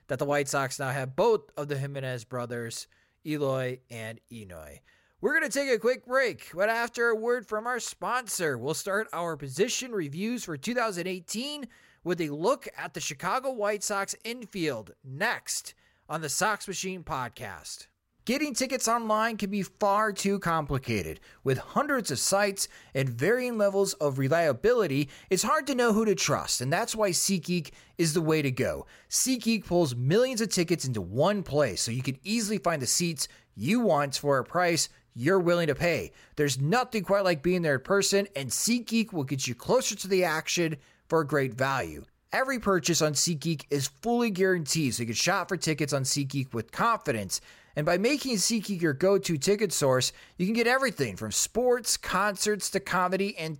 that the White Sox now have both of the Jimenez brothers, Eloy and Enoy. We're going to take a quick break, but after a word from our sponsor, we'll start our position reviews for 2018 with a look at the Chicago White Sox infield next on the Sox Machine podcast. Getting tickets online can be far too complicated. With hundreds of sites and varying levels of reliability, it's hard to know who to trust, and that's why SeatGeek is the way to go. SeatGeek pulls millions of tickets into one place so you can easily find the seats you want for a price you're willing to pay. There's nothing quite like being there in person, and SeatGeek will get you closer to the action for great value. Every purchase on SeatGeek is fully guaranteed, so you can shop for tickets on SeatGeek with confidence. And by making SeatGeek your go-to ticket source, you can get everything from sports, concerts, to comedy and